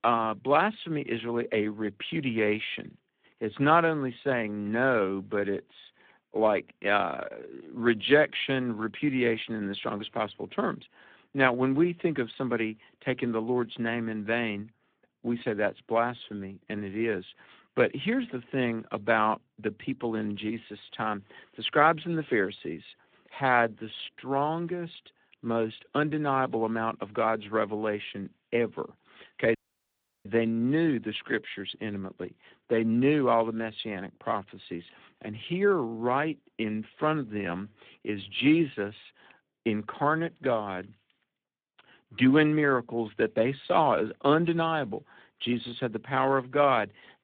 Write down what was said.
uh, blasphemy is really a repudiation. It's not only saying no, but it's like uh, rejection, repudiation in the strongest possible terms. Now when we think of somebody taking the Lord's name in vain we say that's blasphemy and it is but here's the thing about the people in Jesus time the scribes and the Pharisees had the strongest most undeniable amount of God's revelation ever okay they knew the scriptures intimately they knew all the messianic prophecies and here right in front of them is Jesus incarnate God Doing miracles that they saw as undeniable, Jesus had the power of God.